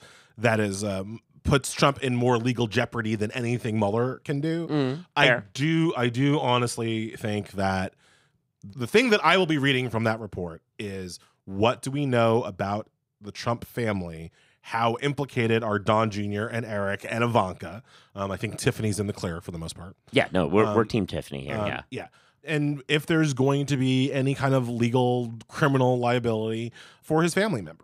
that is um, puts Trump in more legal jeopardy than anything Mueller can do. Mm, I do I do honestly think that the thing that I will be reading from that report is what do we know about the Trump family? How implicated are Don Jr. and Eric and Ivanka? Um, I think Tiffany's in the clear for the most part. Yeah, no, we're, um, we're team Tiffany here. Um, yeah, yeah. And if there's going to be any kind of legal criminal liability for his family